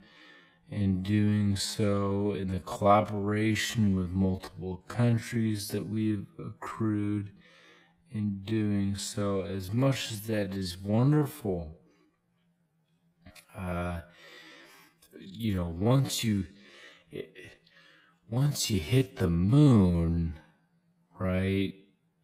in doing so, in the collaboration with multiple countries that we've accrued in doing so, as much as that is wonderful, uh, you know. Once you once you hit the moon, right?